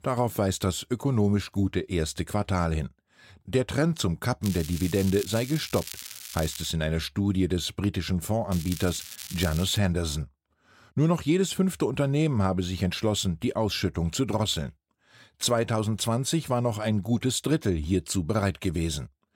Darauf weist das ökonomisch gute erste Quartal hin. Der Trend zum Kappen der Dividende sei gestoppt, heißt es in einer Studie des britischen Fondsanbieters Janus Henderson. Nur noch jedes fünfte Unternehmen habe sich entschlossen, die Ausschüttung zu drosseln. 2020 war noch ein gutes Drittel hierzu bereit gewesen.